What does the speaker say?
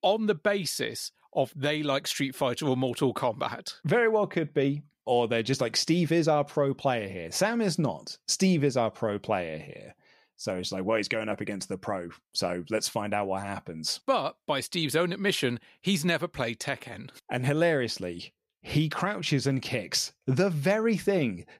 on the basis of they like street fighter or mortal kombat very well could be or they're just like, Steve is our pro player here. Sam is not. Steve is our pro player here. So it's like, well, he's going up against the pro. So let's find out what happens. But by Steve's own admission, he's never played Tekken. And hilariously, he crouches and kicks the very thing